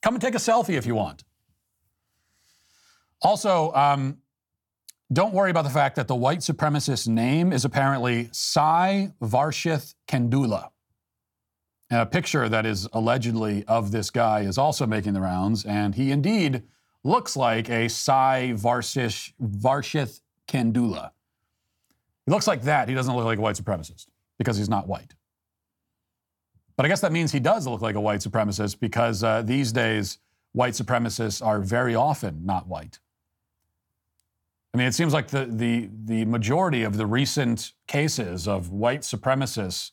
Come and take a selfie if you want. Also, um, don't worry about the fact that the white supremacist's name is apparently Sai Varshith Kandula. And a picture that is allegedly of this guy is also making the rounds, and he indeed looks like a Cy Varsish Varshith Kandula. He looks like that. He doesn't look like a white supremacist because he's not white. But I guess that means he does look like a white supremacist because uh, these days, white supremacists are very often not white. I mean, it seems like the, the, the majority of the recent cases of white supremacists.